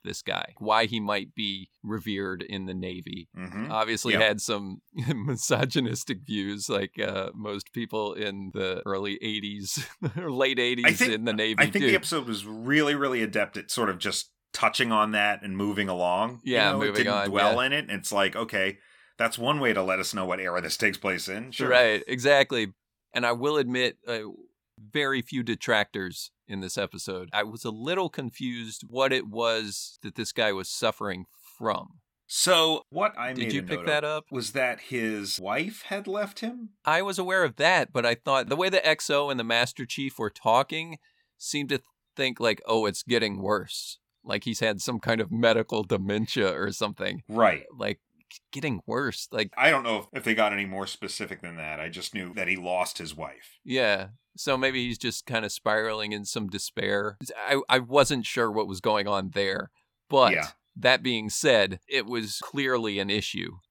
this guy why he might be revered in the navy mm-hmm. obviously yep. had some misogynistic views like uh, most people in the early 80s or late 80s I think, in the navy i think do. the episode was really really adept at sort of just touching on that and moving along yeah you know, moving it didn't on, dwell yeah. in it it's like okay that's one way to let us know what era this takes place in, sure. right? Exactly, and I will admit, uh, very few detractors in this episode. I was a little confused what it was that this guy was suffering from. So, what I made did you a pick note up that up? Was that his wife had left him? I was aware of that, but I thought the way the XO and the Master Chief were talking seemed to think like, oh, it's getting worse. Like he's had some kind of medical dementia or something, right? Like. It's getting worse like i don't know if they got any more specific than that i just knew that he lost his wife yeah so maybe he's just kind of spiraling in some despair i, I wasn't sure what was going on there but yeah. that being said it was clearly an issue